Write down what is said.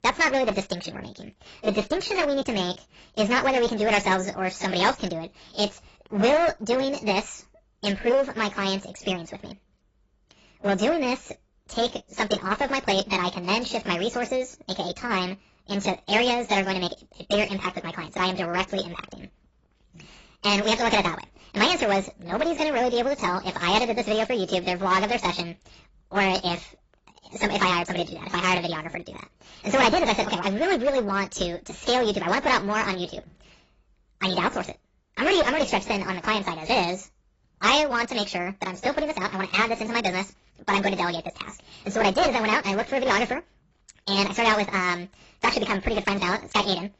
that's not really the distinction we're making. The distinction that we need to make is not whether we can do it ourselves or somebody else can do it. It's will doing this improve my client's experience with me? Will doing this take something off of my plate that I can then shift my resources aka time into areas that are going to make a bigger impact with my clients that I am directly impacting. And we have to look at it that way. And my answer was nobody's going to really be able to tell if I edited this video for YouTube their vlog of their session or if some if I hired somebody to do that if I hired a videographer to do that and so what i did is i said okay well, i really really want to to scale youtube i want to put out more on youtube i need to outsource it i'm already i'm already stretched thin on the client side as is i want to make sure that i'm still putting this out i want to add this into my business but i'm going to delegate this task and so what i did is i went out and i looked for a videographer and i started out with um we've actually become pretty good friends now this guy aiden